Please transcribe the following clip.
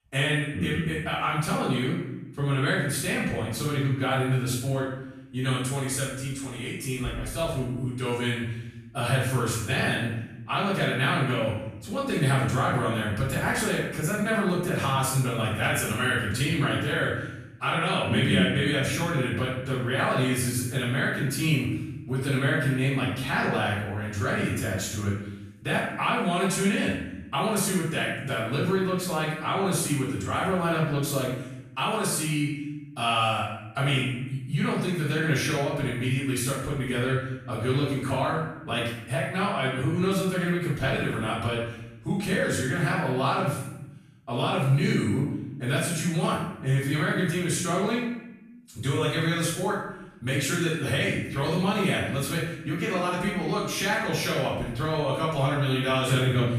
and mm-hmm. if it, i'm telling you from an american standpoint somebody who got into the sport you know in 2017 2018 like myself who who dove in ahead uh, first then I look at it now and go, it's one thing to have a driver on there, but to actually because I've never looked at Haas and been like, that's an American team right there. I don't know. Maybe mm-hmm. I maybe I've shorted it. But the reality is is an American team with an American name like Cadillac or Andretti attached to it, that I want to tune in. I want to see what that that livery looks like. I want to see what the driver lineup looks like. I want to see uh I mean, you don't think that they're going to show up and immediately start putting together a good-looking car? Like, heck, no. I, who knows if they're going to be competitive or not? But who cares? You're going to have a lot of, a lot of new, and that's what you want. And if the American team is struggling, do it like every other sport. Make sure that hey, throw the money at it. Let's wait. you'll get a lot of people look. Shaq will show up and throw a couple hundred million dollars at it and go